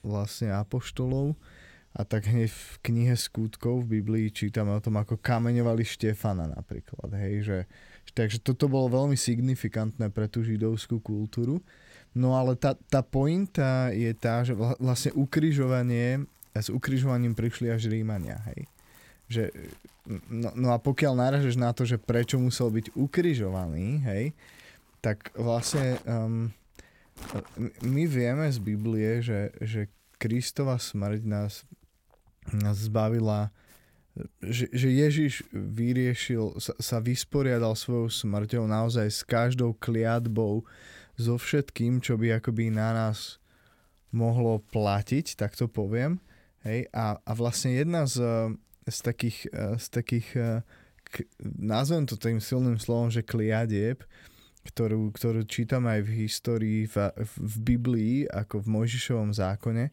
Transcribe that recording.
vlastne apoštolov. A tak hneď v knihe skútkov v Biblii čítame o tom, ako kameňovali Štefana napríklad. Hej? Že, takže toto bolo veľmi signifikantné pre tú židovskú kultúru. No ale tá, tá pointa je tá, že vlastne ukrižovanie a s ukrižovaním prišli až Rímania. Hej. Že, no, no, a pokiaľ náražeš na to, že prečo musel byť ukrižovaný, hej, tak vlastne um, my vieme z Biblie, že, že Kristova smrť nás nás zbavila, že, že Ježiš vyriešil, sa, sa vysporiadal svojou smrťou naozaj s každou kliadbou, so všetkým, čo by akoby na nás mohlo platiť, tak to poviem. Hej. A, a vlastne jedna z, z takých, z takých k, nazvem to tým silným slovom, že kliadieb, ktorú, ktorú čítam aj v histórii, v, v Biblii, ako v Možišovom zákone